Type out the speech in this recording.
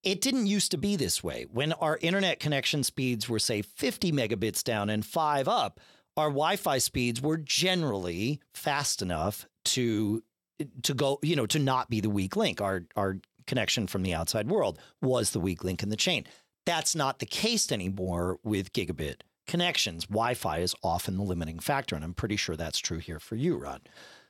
It didn't used to be this way. When our internet connection speeds were say 50 megabits down and 5 up, our Wi-Fi speeds were generally fast enough to to go, you know, to not be the weak link. Our our connection from the outside world was the weak link in the chain. That's not the case anymore with gigabit connections. Wi-Fi is often the limiting factor and I'm pretty sure that's true here for you, Rod.